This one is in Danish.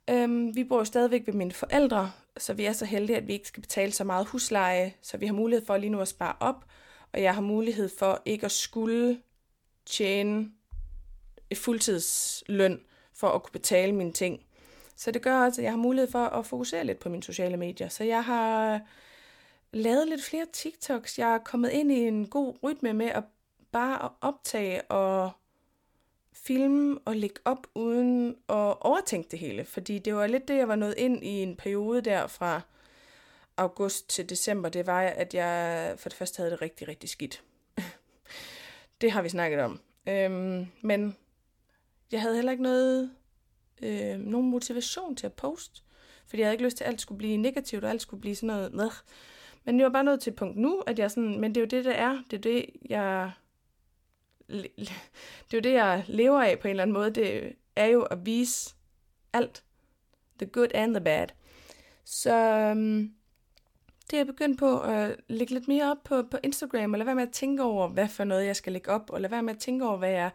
vi bor jo stadigvæk ved mine forældre, så vi er så heldige, at vi ikke skal betale så meget husleje, så vi har mulighed for lige nu at spare op, og jeg har mulighed for ikke at skulle tjene et fuldtidsløn for at kunne betale mine ting. Så det gør også, at jeg har mulighed for at fokusere lidt på mine sociale medier. Så jeg har lavet lidt flere TikToks. Jeg er kommet ind i en god rytme med at bare at optage og filme og lægge op uden at overtænke det hele. Fordi det var lidt det, jeg var nået ind i en periode der fra august til december. Det var, at jeg for det første havde det rigtig, rigtig skidt. det har vi snakket om. Øhm, men jeg havde heller ikke noget, øh, nogen motivation til at poste. Fordi jeg havde ikke lyst til, at alt skulle blive negativt og alt skulle blive sådan noget... Men det var bare noget til punkt nu, at jeg sådan, men det er jo det, der er. Det er det, jeg det er jo det, jeg lever af på en eller anden måde, det er jo at vise alt. The good and the bad. Så det er jeg begyndt på at lægge lidt mere op på, på Instagram, eller lade være med at tænke over, hvad for noget, jeg skal lægge op, og lade være med at tænke over, hvad jeg,